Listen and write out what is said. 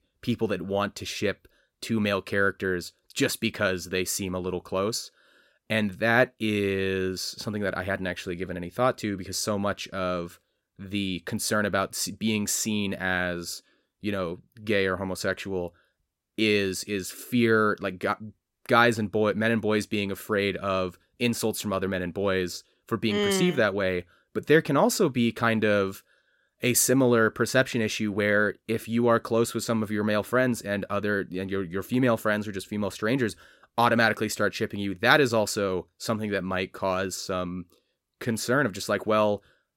people that want to ship two male characters just because they seem a little close. And that is something that I hadn't actually given any thought to because so much of the concern about being seen as. You know, gay or homosexual is is fear like guys and boy men and boys being afraid of insults from other men and boys for being mm. perceived that way. But there can also be kind of a similar perception issue where if you are close with some of your male friends and other and your your female friends or just female strangers automatically start shipping you, that is also something that might cause some concern of just like, well,